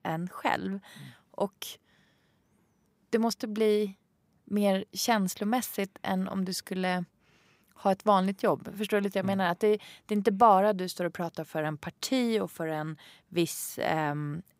en själv. Mm. Och det måste bli mer känslomässigt än om du skulle ha ett vanligt jobb. Förstår du? Vad jag menar? Mm. Att det, det är inte bara du står och pratar för en parti och för en viss